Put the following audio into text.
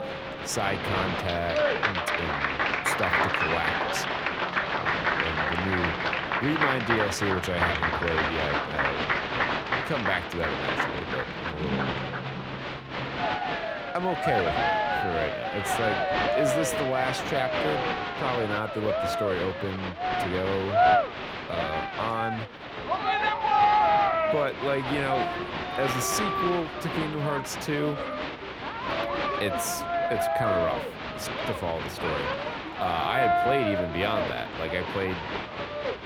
side contact and, and stuff to collect. Um, and the new Remind DLC, which I haven't played yet. I'll come back to that eventually, but I'm a little... I'm okay with it for right now. It's like, is this the last chapter? Probably not. They let the story open to go uh, on, but like you know, as a sequel to Kingdom Hearts two, it's it's kind of rough to follow the story. Uh, I had played even beyond that. Like I played